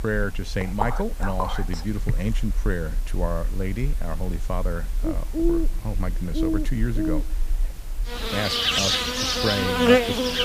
to Saint Michael and also the beautiful ancient prayer to Our Lady, our Holy Father uh, over, oh my goodness, over two years ago, asked us to pray, not just